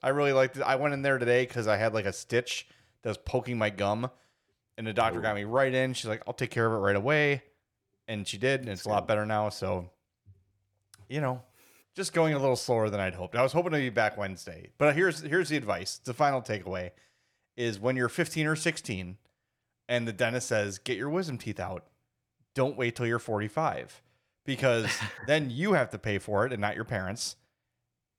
I really liked it. I went in there today because I had like a stitch that was poking my gum, and the doctor oh. got me right in. She's like, I'll take care of it right away. And she did. That's and it's good. a lot better now. So, you know just going a little slower than i'd hoped. i was hoping to be back Wednesday. But here's here's the advice. The final takeaway is when you're 15 or 16 and the dentist says, "Get your wisdom teeth out. Don't wait till you're 45." Because then you have to pay for it and not your parents,